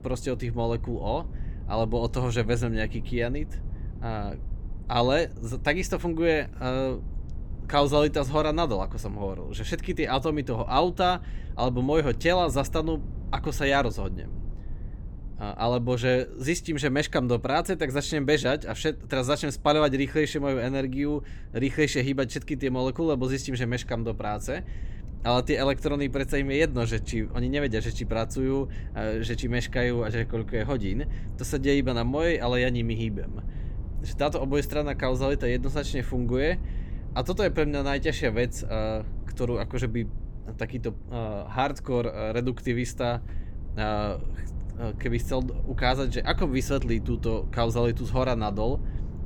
proste od tých molekúl O, alebo od toho, že vezmem nejaký kianit. Ale takisto funguje kauzalita z hora nadol, ako som hovoril. Že všetky tie atómy toho auta alebo môjho tela zastanú, ako sa ja rozhodnem alebo že zistím, že meškám do práce, tak začnem bežať a všet, teraz začnem spaľovať rýchlejšie moju energiu, rýchlejšie hýbať všetky tie molekuly, lebo zistím, že meškám do práce. Ale tie elektróny predsa im je jedno, že či... oni nevedia, že či pracujú, že či meškajú a že koľko je hodín. To sa deje iba na mojej, ale ja nimi hýbem. Že táto obojstranná kauzalita jednoznačne funguje a toto je pre mňa najťažšia vec, ktorú akože by takýto hardcore reduktivista keby chcel ukázať, že ako vysvetli túto kauzalitu z hora na dol,